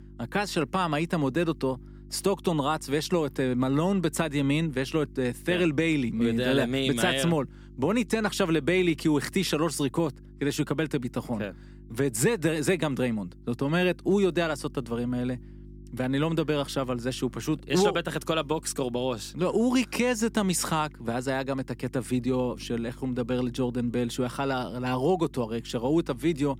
רכז של פעם היית מודד אותו סטוקטון רץ ויש לו את uh, מלון בצד ימין ויש לו את תרל uh, yeah. ביילי מ- מ- אליי, מ- בצד מ- שמאל בוא ניתן עכשיו לביילי כי הוא החטיא שלוש זריקות כדי שהוא יקבל את הביטחון okay. ואת זה גם דריימונד זאת אומרת הוא יודע לעשות את הדברים האלה. ואני לא מדבר עכשיו על זה שהוא פשוט, יש הוא... לו בטח את כל הבוקסקור בראש. לא, הוא ריכז את המשחק, ואז היה גם את הקטע וידאו של איך הוא מדבר לג'ורדן בל, שהוא יכל להרוג אותו הרי, כשראו את הוידאו,